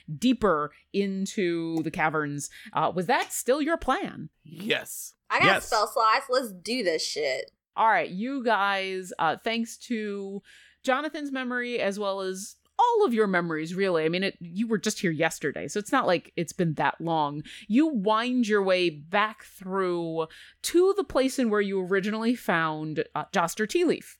deeper into the caverns uh was that still your plan yes i got yes. spell slice let's do this shit all right you guys uh thanks to jonathan's memory as well as all of your memories, really. I mean, it, you were just here yesterday, so it's not like it's been that long. You wind your way back through to the place in where you originally found uh, Joster Tea Leaf,